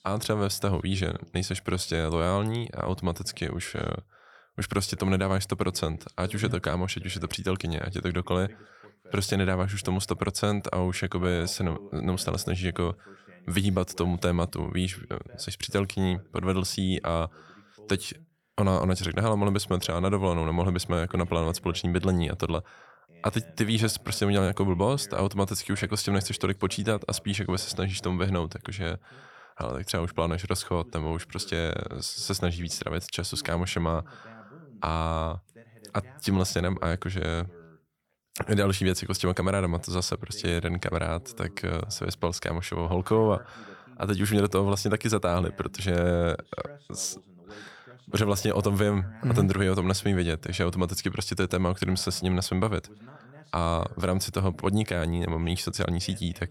A třeba ve vztahu ví, že nejseš prostě lojální a automaticky už, už prostě tomu nedávaš 100%. Ať už je to kámoš, ať už je to přítelkyně, ať je to kdokoliv, prostě nedáváš už tomu 100% a už jakoby se no, neustále snažíš jako tomu tématu. Víš, jsi přítelkyní, podvedl si a teď ona, ona ti řekne, hele, mohli sme třeba na dovolenou, mohli bychom jako naplánovat společné bydlení a tohle. A teď ty víš, že si prostě udělal nějakou blbost a automaticky už jako s tím nechceš tolik počítat a spíš jako se snažíš tomu vyhnout, Takže hele, tak třeba už plánuješ rozchod nebo už prostě se snaží víc stravit času s kámošama. a, a tím vlastně a jakože další věci jako s těma kamarádama, to zase prostě jeden kamarád, tak se vyspal s kámošovou holkou a, a teď už mě do toho vlastně taky zatáhli, protože s, že vlastně o tom vím a ten druhý o tom nesmí vědět, takže automaticky prostě to je téma, o kterým se s ním nesmím bavit. A v rámci toho podnikání nebo mých sociálních sítí,